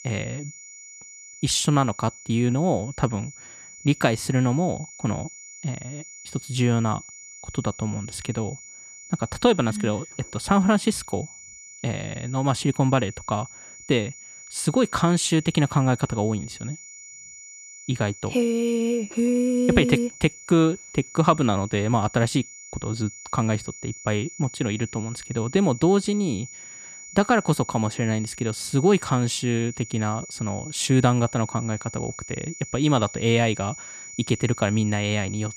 、一緒なのかっていうのを、多分理解するのも、この一つ重要なことだと思うんですけど、なんか例えばなんですけど、サンフランシスコのまあシリコンバレーとかですごい慣習的な考え方が多いんですよね、意外と。やっぱりテッ,クテックハブなのでまあ新しいこととをずっっっ考える人っていっぱいぱもちろんいると思うんですけどでも同時にだからこそかもしれないんですけどすごい慣習的なその集団型の考え方が多くてやっぱ今だと AI がいけてるからみんな AI に